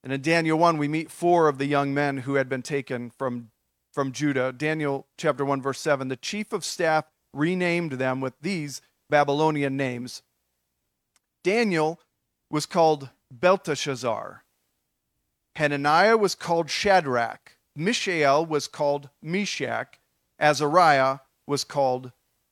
and in daniel 1 we meet four of the young men who had been taken from from judah daniel chapter 1 verse 7 the chief of staff renamed them with these babylonian names daniel was called belteshazzar hananiah was called shadrach Mishael was called Meshach. Azariah was called